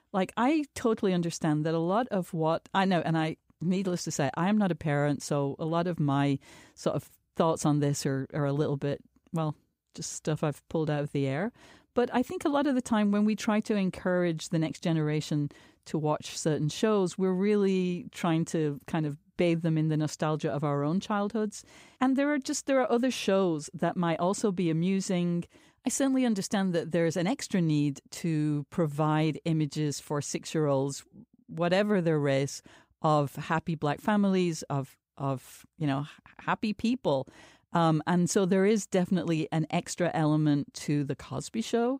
Like, I totally understand that a lot of what I know, and I needless to say, I am not a parent. So a lot of my sort of thoughts on this are, are a little bit, well... Stuff I've pulled out of the air. But I think a lot of the time when we try to encourage the next generation to watch certain shows, we're really trying to kind of bathe them in the nostalgia of our own childhoods. And there are just, there are other shows that might also be amusing. I certainly understand that there's an extra need to provide images for six year olds, whatever their race, of happy black families, of of you know happy people, um, and so there is definitely an extra element to the Cosby Show.